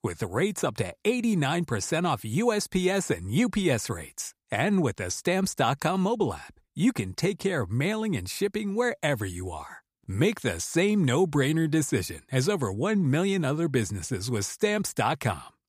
With rates up to 89% off USPS and UPS rates. And with the Stamps.com mobile app, you can take care of mailing and shipping wherever you are. Make the same no brainer decision as over 1 million other businesses with Stamps.com.